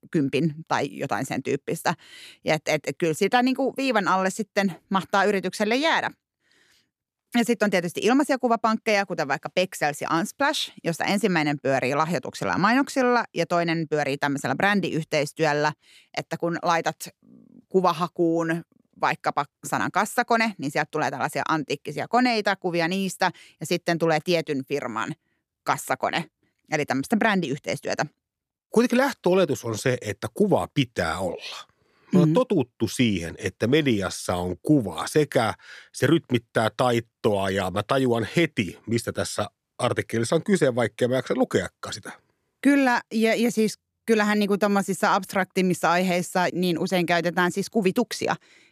kympin tai jotain sen tyyppistä. Ja et, et, että kyllä, sitä niinku viivan alle sitten mahtaa yritykselle jäädä. sitten on tietysti ilmaisia kuvapankkeja, kuten vaikka Pixels ja Unsplash, josta ensimmäinen pyörii lahjoituksilla ja mainoksilla ja toinen pyörii tämmöisellä brändiyhteistyöllä, että kun laitat kuvahakuun vaikkapa sanan kassakone, niin sieltä tulee tällaisia antiikkisia koneita, kuvia niistä ja sitten tulee tietyn firman kassakone, eli tämmöistä brändiyhteistyötä. Kuitenkin lähtöoletus on se, että kuva pitää olla. Me mm-hmm. totuttu siihen, että mediassa on kuvaa, sekä se rytmittää taittoa ja mä tajuan heti, mistä tässä artikkelissa on kyse, vaikka mä lukea sitä. Kyllä, ja, ja siis kyllähän niin kuin abstraktimmissa aiheissa niin usein käytetään siis kuvituksia,